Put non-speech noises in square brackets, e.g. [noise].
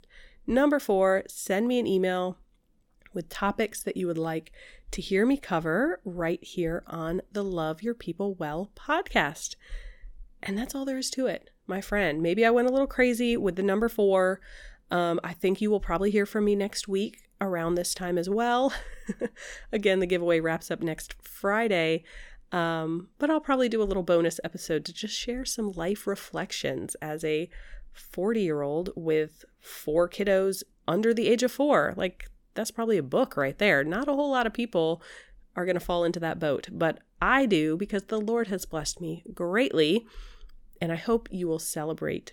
Number four, send me an email with topics that you would like to hear me cover right here on the Love Your People Well podcast. And that's all there is to it, my friend. Maybe I went a little crazy with the number four. Um, I think you will probably hear from me next week around this time as well. [laughs] Again, the giveaway wraps up next Friday, um, but I'll probably do a little bonus episode to just share some life reflections as a 40 year old with four kiddos under the age of four. Like, that's probably a book right there. Not a whole lot of people are going to fall into that boat, but I do because the Lord has blessed me greatly, and I hope you will celebrate